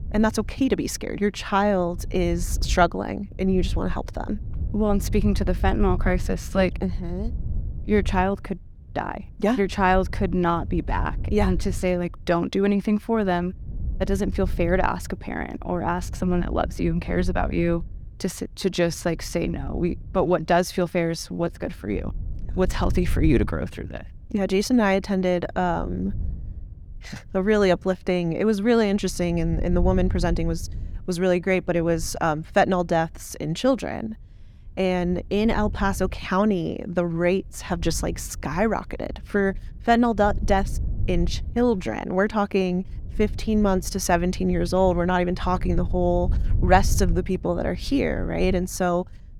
And that's okay to be scared. Your child is struggling and you just want to help them. Well, and speaking to the fentanyl crisis, like, like uh-huh. your child could die. Yeah. Your child could not be back. Yeah. And to say, like, don't do anything for them. That doesn't feel fair to ask a parent or ask someone that loves you and cares about you to to just like say no. We but what does feel fair is what's good for you, yeah. what's healthy for you to grow through that. Yeah, Jason and I attended um, a really uplifting. It was really interesting, and, and the woman presenting was was really great. But it was um, fentanyl deaths in children, and in El Paso County, the rates have just like skyrocketed for fentanyl de- deaths in children. We're talking. 15 months to 17 years old we're not even talking the whole rest of the people that are here right and so